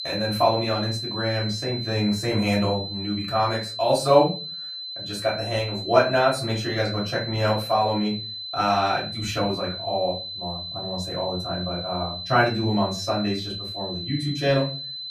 and then follow me on Instagram. Same thing, same handle, newbie comics. Also, I just got the hang of whatnot, so make sure you guys go check me out. Follow me, uh, I do shows like all I don't want to say all the time, but uh, trying to do them on Sundays just before on the YouTube channel, uh,